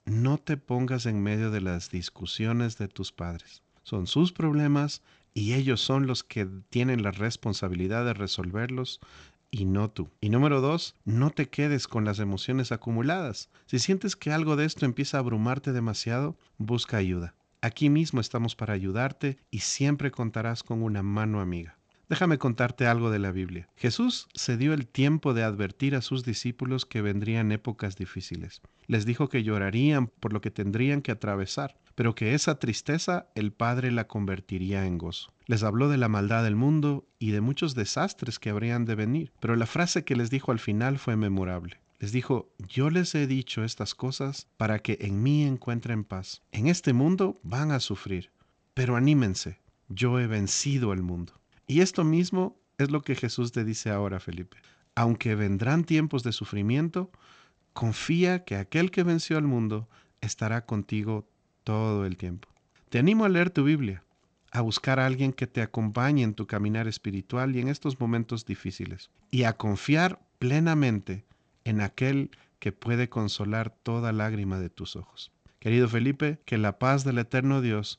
no te pongas en medio de las discusiones de tus padres. Son sus problemas y ellos son los que tienen la responsabilidad de resolverlos y no tú. Y número dos, no te quedes con las emociones acumuladas. Si sientes que algo de esto empieza a abrumarte demasiado, busca ayuda. Aquí mismo estamos para ayudarte y siempre contarás con una mano amiga. Déjame contarte algo de la Biblia. Jesús se dio el tiempo de advertir a sus discípulos que vendrían épocas difíciles. Les dijo que llorarían por lo que tendrían que atravesar, pero que esa tristeza el Padre la convertiría en gozo. Les habló de la maldad del mundo y de muchos desastres que habrían de venir, pero la frase que les dijo al final fue memorable. Les dijo: Yo les he dicho estas cosas para que en mí encuentren paz. En este mundo van a sufrir, pero anímense: Yo he vencido al mundo. Y esto mismo es lo que Jesús te dice ahora, Felipe. Aunque vendrán tiempos de sufrimiento, confía que aquel que venció al mundo estará contigo todo el tiempo. Te animo a leer tu Biblia, a buscar a alguien que te acompañe en tu caminar espiritual y en estos momentos difíciles, y a confiar plenamente en aquel que puede consolar toda lágrima de tus ojos. Querido Felipe, que la paz del eterno Dios